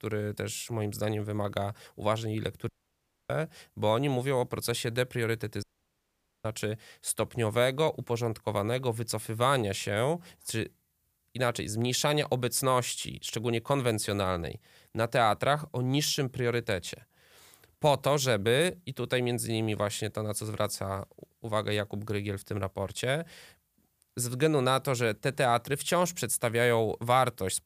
też moim zdaniem wymaga uważnej lektury Polsce, bo oni mówią o procesie depriorytetyzacji, znaczy stopniowego, uporządkowanego wycofywania się, czy inaczej, zmniejszania obecności, szczególnie konwencjonalnej, na teatrach o niższym priorytecie. Po to, żeby, i tutaj między nimi właśnie to, na co zwraca uwagę Jakub Grygiel w tym raporcie z względu na to, że te teatry wciąż przedstawiają wartość z